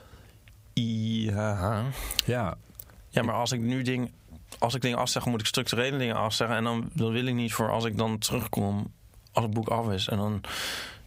Ja. ja, maar als ik nu ding. Als ik dingen afzeg, moet ik structurele dingen afzeggen. En dan, dan wil ik niet voor als ik dan terugkom, als het boek af is. En dan